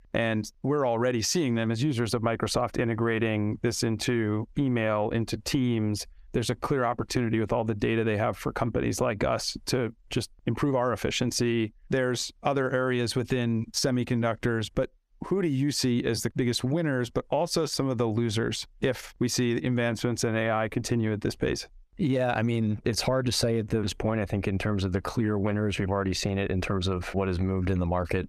and we're already seeing them as users of Microsoft integrating this into email, into Teams. There's a clear opportunity with all the data they have for companies like us to just improve our efficiency. There's other areas within semiconductors, but who do you see as the biggest winners but also some of the losers if we see the advancements in ai continue at this pace yeah, I mean, it's hard to say at this point. I think in terms of the clear winners, we've already seen it in terms of what has moved in the market,